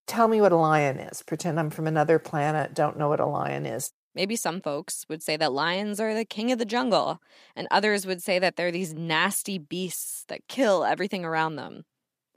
tell me what a lion is pretend i'm from another planet don't know what a lion is. maybe some folks would say that lions are the king of the jungle and others would say that they're these nasty beasts that kill everything around them.